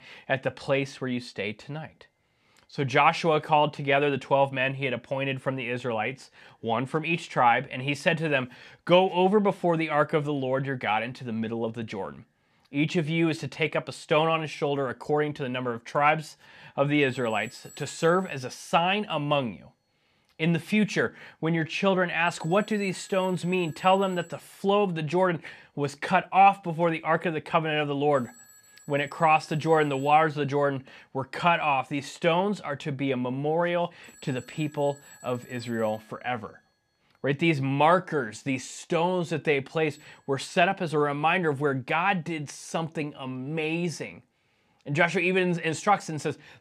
at the place where you stay tonight. So Joshua called together the twelve men he had appointed from the Israelites, one from each tribe, and he said to them, Go over before the ark of the Lord your God into the middle of the Jordan. Each of you is to take up a stone on his shoulder according to the number of tribes of the Israelites to serve as a sign among you. In the future, when your children ask, What do these stones mean? tell them that the flow of the Jordan was cut off before the ark of the covenant of the Lord when it crossed the jordan the waters of the jordan were cut off these stones are to be a memorial to the people of israel forever right these markers these stones that they placed were set up as a reminder of where god did something amazing and joshua even instructs and says